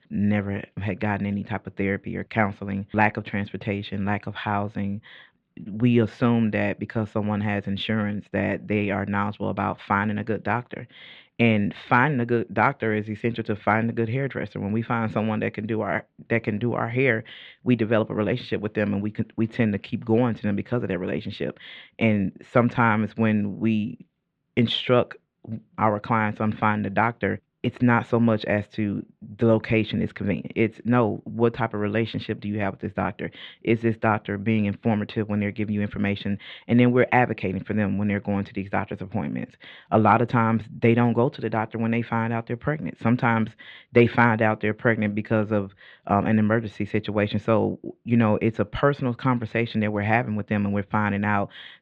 never had gotten any type of therapy or counseling, lack of transportation, lack of housing. We assume that because someone has insurance that they are knowledgeable about finding a good doctor. And finding a good doctor is essential to finding a good hairdresser. When we find someone that can do our that can do our hair, we develop a relationship with them and we, we tend to keep going to them because of that relationship. And sometimes when we instruct our clients on finding a doctor, it's not so much as to the location is convenient. It's no, what type of relationship do you have with this doctor? Is this doctor being informative when they're giving you information? And then we're advocating for them when they're going to these doctor's appointments. A lot of times they don't go to the doctor when they find out they're pregnant. Sometimes they find out they're pregnant because of um, an emergency situation. So, you know, it's a personal conversation that we're having with them and we're finding out